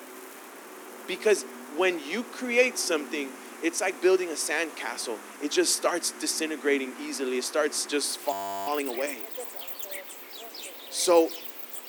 Because when you create something, it's like building a sandcastle. It just starts disintegrating easily. It starts just falling away. So